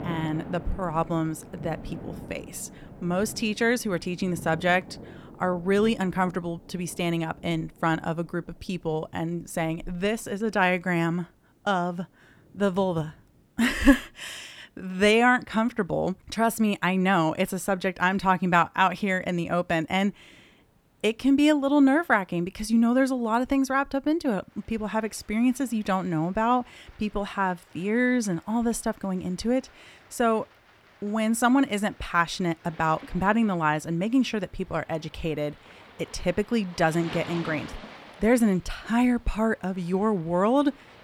and the problems that people face. Most teachers who are teaching the subject are really uncomfortable to be standing up in front of a group of people and saying this is a diagram of the vulva. they aren't comfortable. Trust me, i know. It's a subject i'm talking about out here in the open and it can be a little nerve wracking because you know there's a lot of things wrapped up into it. People have experiences you don't know about. People have fears and all this stuff going into it. So, when someone isn't passionate about combating the lies and making sure that people are educated, it typically doesn't get ingrained. There's an entire part of your world